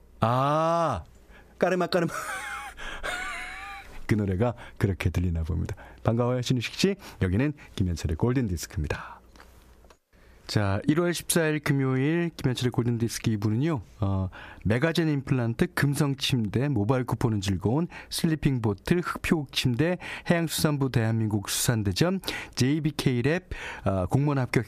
아~ 까르마 까르마 그 노래가 그렇게 들리나 봅니다. 반가워요 신우식씨. 여기는 김현철의 골든디스크입니다. 자 1월 14일 금요일 김현철의 골든디스크 2부는요. 어, 메가젠 임플란트, 금성 침대, 모바일 쿠폰은 즐거운, 슬리핑 보틀, 흑표 침대, 해양수산부 대한민국 수산대전, JBK랩, 어, 공무원 합격